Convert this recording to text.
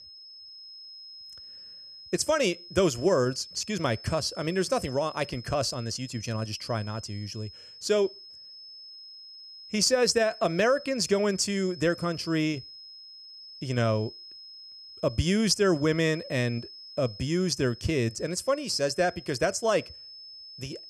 It's funny, those words, excuse my cuss. I mean, there's nothing wrong. I can cuss on this YouTube channel. I just try not to usually. So, he says that Americans go into their country, you know, abuse their women and abuse their kids. And it's funny he says that because that's like, the